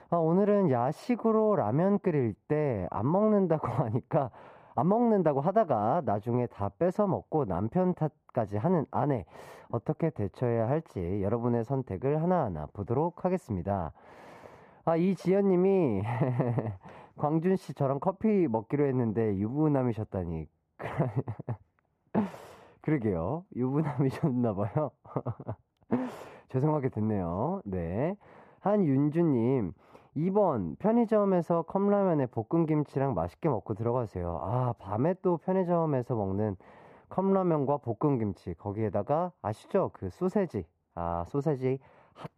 아, 오늘은 야식으로 라면 끓일 때안 먹는다고 하니까 안 먹는다고 하다가 나중에 다 뺏어 먹고 남편 탓까지 하는 아내 네. 어떻게 대처해야 할지 여러분의 선택을 하나하나 보도록 하겠습니다. 아이 지연 님이 광준 씨 저랑 커피 먹기로 했는데 유부남이셨다니 그러게요. 유부남이셨나봐요. 죄송하게 됐네요. 네. 한윤주님, 이번 편의점에서 컵라면에 볶음김치랑 맛있게 먹고 들어가세요. 아, 밤에 또 편의점에서 먹는 컵라면과 볶음김치, 거기에다가 아시죠? 그 소세지, 아, 소세지